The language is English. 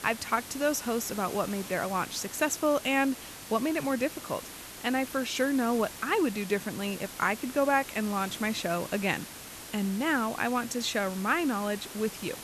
I've talked to those hosts about what made their launch successful and what made it more difficult. And I for sure know what I would do differently if I could go back and launch my show again. And now I want to share my knowledge with you.